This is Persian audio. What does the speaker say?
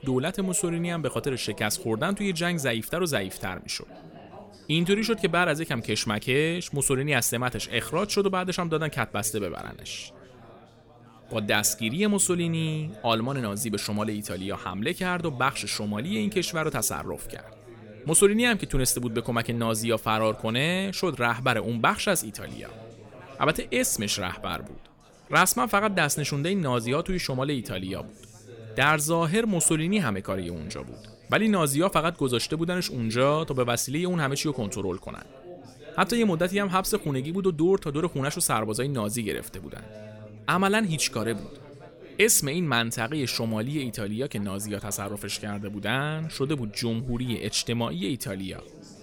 دولت موسولینی هم به خاطر شکست خوردن توی جنگ ضعیفتر و ضعیفتر میشد. اینطوری شد که بعد از یکم کشمکش موسولینی از سمتش اخراج شد و بعدش هم دادن کتبسته ببرنش. با دستگیری موسولینی آلمان نازی به شمال ایتالیا حمله کرد و بخش شمالی این کشور رو تصرف کرد. موسولینی هم که تونسته بود به کمک نازی ها فرار کنه شد رهبر اون بخش از ایتالیا. البته اسمش رهبر بود رسما فقط دست نشونده نازی ها توی شمال ایتالیا بود در ظاهر موسولینی همه کاری اونجا بود ولی نازی ها فقط گذاشته بودنش اونجا تا به وسیله اون همه چی رو کنترل کنن حتی یه مدتی هم حبس خونگی بود و دور تا دور خونش و سربازای نازی گرفته بودن عملا هیچ کاره بود اسم این منطقه شمالی ایتالیا که نازی ها تصرفش کرده بودن شده بود جمهوری اجتماعی ایتالیا